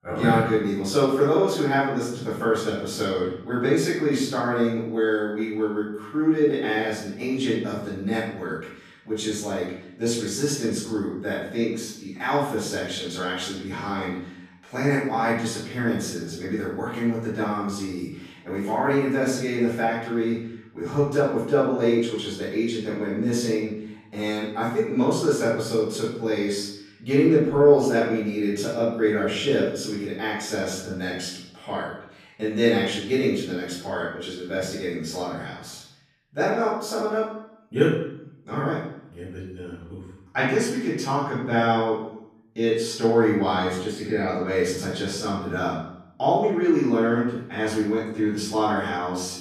Beyond yeah? Good and Evil. So, for those who haven't listened to the first episode, we're basically starting where we were recruited as an agent of the network. Which is like this resistance group that thinks the alpha sections are actually behind planet wide disappearances. Maybe they're working with the Dom Z. And we've already investigated the factory. We hooked up with Double H, which is the agent that went missing. And I think most of this episode took place getting the pearls that we needed to upgrade our ship so we can access the next part. And then actually getting to the next part, which is investigating the slaughterhouse. That about sum it up? Yep. All right. Yeah, but, uh, I guess we could talk about it story-wise, just to get out of the way, since I just summed it up. All we really learned as we went through the slaughterhouse